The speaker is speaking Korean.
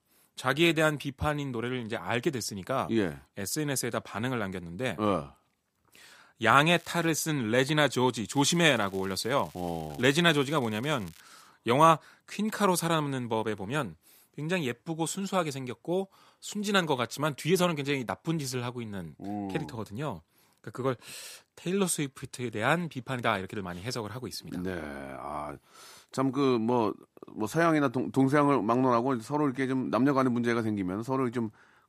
자기에 대한 비판인 노래를 이제 알게 됐으니까, 예. SNS에다 반응을 남겼는데, 어. 양의 탈을 쓴 레지나 조지, 조심해라고 올렸어요. 어. 레지나 조지가 뭐냐면, 영화 퀸카로 살아남는 법에 보면, 굉장히 예쁘고 순수하게 생겼고 순진한 것 같지만 뒤에서는 굉장히 나쁜 짓을 하고 있는 오. 캐릭터거든요. 그러니까 그걸 테일러 스위프트에 대한 비판이다 이렇게도 많이 해석을 하고 있습니다. 네, 아, 참그뭐 뭐 서양이나 동동양을 막론하고 서로 이렇게 좀 남녀간의 문제가 생기면 서로 좀